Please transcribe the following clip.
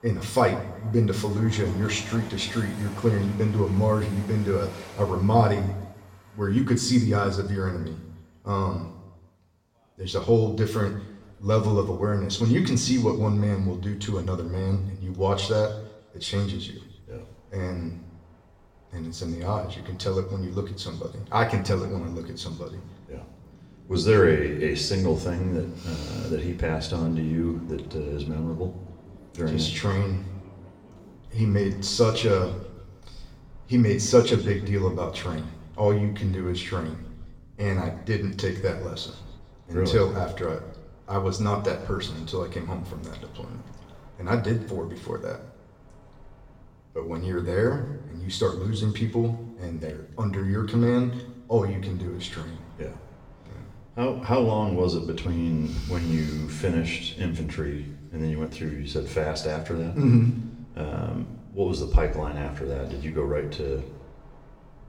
in a fight, you've been to Fallujah and you're street to street, you're clearing. You've been to a Marja. You've been to a, a Ramadi. Where you could see the eyes of your enemy, um, there's a whole different level of awareness. When you can see what one man will do to another man, and you watch that, it changes you. Yeah. and and it's in the eyes. You can tell it when you look at somebody. I can tell it when I look at somebody. Yeah. Was there a, a single thing that uh, that he passed on to you that uh, is memorable during? Just it? train. He made such a he made such a big deal about train. All you can do is train, and i didn't take that lesson until really? after I, I was not that person until I came home from that deployment, and I did four before that, but when you're there and you start losing people and they're under your command, all you can do is train yeah, yeah. how How long was it between when you finished infantry and then you went through you said fast after that mm-hmm. um, what was the pipeline after that? Did you go right to